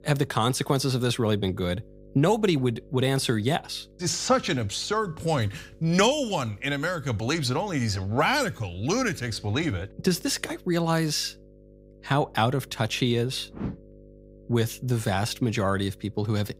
Have the consequences of this really been good? Nobody would, would answer yes. This is such an absurd point. No one in America believes it. Only these radical lunatics believe it. Does this guy realize how out of touch he is with the vast majority of people who have